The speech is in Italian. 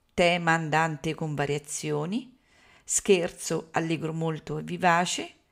tema andante con variazioni, scherzo allegro molto vivace,